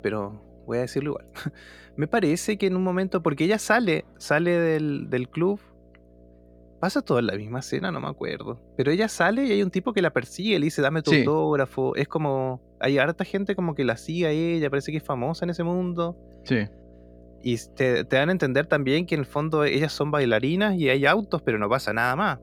pero voy a decirlo igual. me parece que en un momento, porque ella sale, sale del, del club, pasa toda la misma escena, no me acuerdo. Pero ella sale y hay un tipo que la persigue, le dice, dame tu sí. autógrafo. Es como... Hay harta gente como que la sigue ella ella, parece que es famosa en ese mundo. Sí. Y te, te dan a entender también que en el fondo ellas son bailarinas y hay autos, pero no pasa nada más,